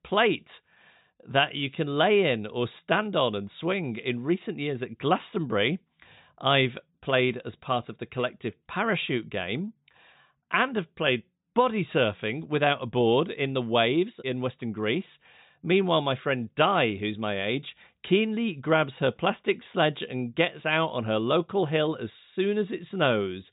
plate. That you can lay in or stand on and swing in recent years at Glastonbury. I've played as part of the collective parachute game and have played body surfing without a board in the waves in Western Greece. Meanwhile, my friend Di, who's my age, keenly grabs her plastic sledge and gets out on her local hill as soon as it snows.